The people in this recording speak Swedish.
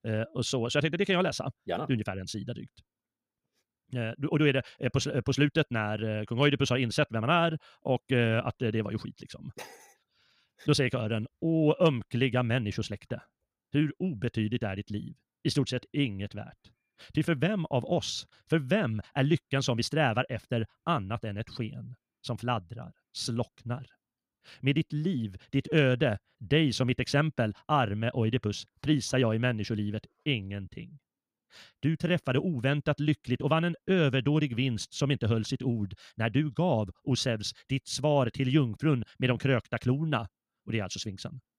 och så, så jag tänkte, det kan jag läsa. Gärna. ungefär en sida dygt. Och då är det på slutet när Kung Oedipus har insett vem man är och att det var ju skit liksom. Då säger kören o oh, ömkliga människosläkte, hur obetydligt är ditt liv? I stort sett inget värt. Till för vem av oss, för vem är lyckan som vi strävar efter annat än ett sken som fladdrar, slocknar? Med ditt liv, ditt öde, dig som mitt exempel, arme oedipus, prisar jag i människolivet Ingenting. Du träffade oväntat lyckligt och vann en överdådig vinst som inte höll sitt ord när du gav, Osefs ditt svar till jungfrun med de krökta klorna. Och det är alltså sfinxen.